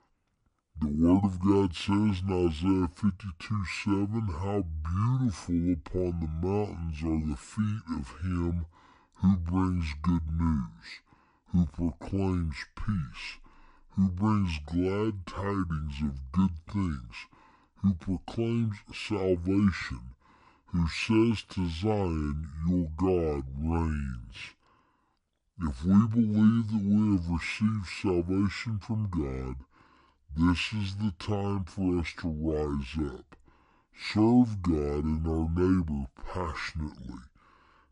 the word of god says in isaiah fifty two seven how beautiful upon the mountains are the feet of him who brings good news who proclaims peace who brings glad tidings of good things who proclaims salvation who says to zion your god reigns. if we believe that we have received salvation from god this is the time for us to rise up serve god and our neighbor passionately